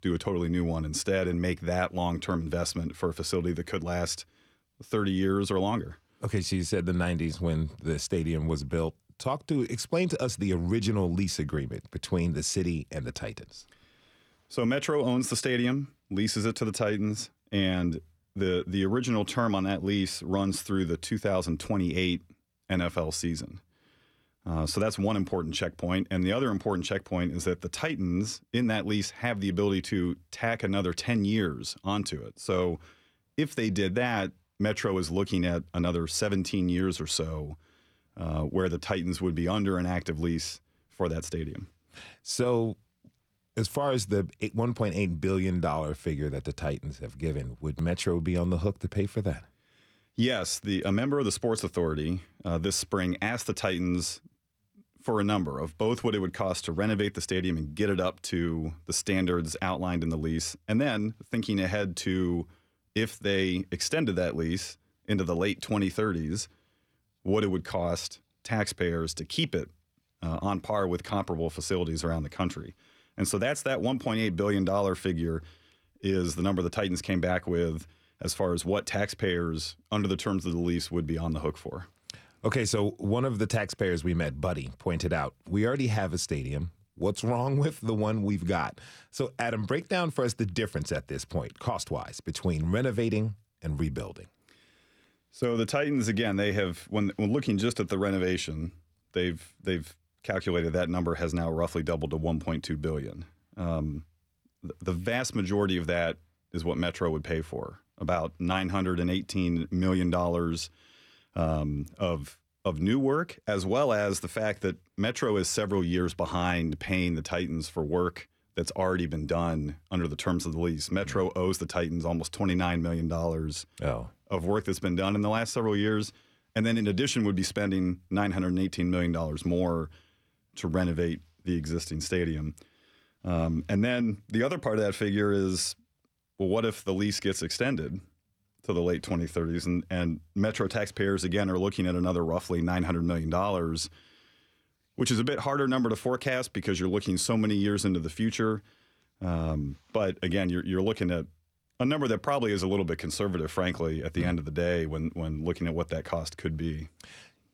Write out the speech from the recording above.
do a totally new one instead, and make that long-term investment for a facility that could last 30 years or longer? Okay, so you said the '90s when the stadium was built. Talk to explain to us the original lease agreement between the city and the Titans. So Metro owns the stadium, leases it to the Titans, and the the original term on that lease runs through the 2028. NFL season. Uh, so that's one important checkpoint. And the other important checkpoint is that the Titans in that lease have the ability to tack another 10 years onto it. So if they did that, Metro is looking at another 17 years or so uh, where the Titans would be under an active lease for that stadium. So as far as the $1.8 billion figure that the Titans have given, would Metro be on the hook to pay for that? yes the, a member of the sports authority uh, this spring asked the titans for a number of both what it would cost to renovate the stadium and get it up to the standards outlined in the lease and then thinking ahead to if they extended that lease into the late 2030s what it would cost taxpayers to keep it uh, on par with comparable facilities around the country and so that's that $1.8 billion figure is the number the titans came back with as far as what taxpayers under the terms of the lease would be on the hook for. Okay, so one of the taxpayers we met, Buddy, pointed out we already have a stadium. What's wrong with the one we've got? So, Adam, break down for us the difference at this point, cost wise, between renovating and rebuilding. So, the Titans, again, they have, when, when looking just at the renovation, they've, they've calculated that number has now roughly doubled to $1.2 billion. Um, th- The vast majority of that is what Metro would pay for. About nine hundred and eighteen million dollars um, of of new work, as well as the fact that Metro is several years behind paying the Titans for work that's already been done under the terms of the lease. Metro owes the Titans almost twenty nine million dollars oh. of work that's been done in the last several years, and then in addition would be spending nine hundred and eighteen million dollars more to renovate the existing stadium. Um, and then the other part of that figure is. Well, what if the lease gets extended to the late 2030s? And, and Metro taxpayers, again, are looking at another roughly $900 million, which is a bit harder number to forecast because you're looking so many years into the future. Um, but again, you're, you're looking at a number that probably is a little bit conservative, frankly, at the mm-hmm. end of the day when, when looking at what that cost could be.